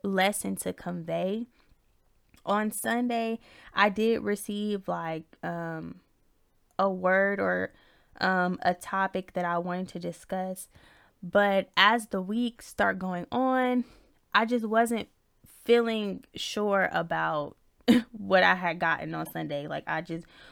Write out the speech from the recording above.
Lesson to convey on Sunday. I did receive like um, a word or um, a topic that I wanted to discuss, but as the weeks start going on, I just wasn't feeling sure about what I had gotten on Sunday. Like, I just